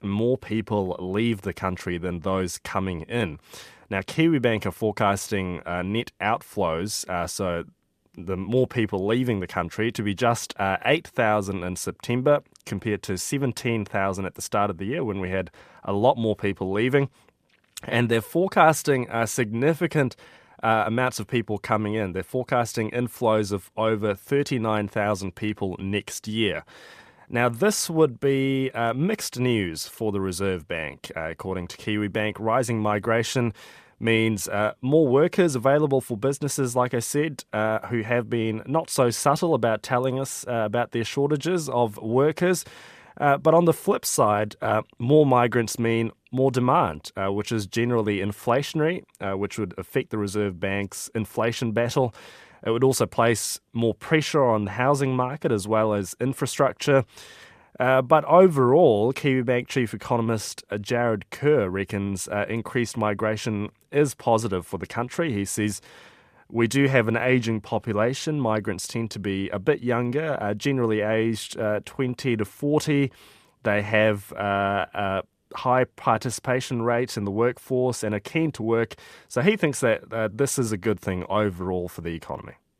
more people leave the country than those coming in now kiwi bank are forecasting uh, net outflows, uh, so the more people leaving the country, to be just uh, 8,000 in september, compared to 17,000 at the start of the year when we had a lot more people leaving. and they're forecasting uh, significant uh, amounts of people coming in. they're forecasting inflows of over 39,000 people next year. Now, this would be uh, mixed news for the Reserve Bank. Uh, according to Kiwi Bank, rising migration means uh, more workers available for businesses, like I said, uh, who have been not so subtle about telling us uh, about their shortages of workers. Uh, but on the flip side, uh, more migrants mean more demand, uh, which is generally inflationary, uh, which would affect the Reserve Bank's inflation battle. It would also place more pressure on the housing market as well as infrastructure, uh, but overall, Kiwi Bank chief economist Jared Kerr reckons uh, increased migration is positive for the country. He says we do have an ageing population. Migrants tend to be a bit younger, uh, generally aged uh, twenty to forty. They have. Uh, a High participation rates in the workforce and are keen to work, so he thinks that uh, this is a good thing overall for the economy.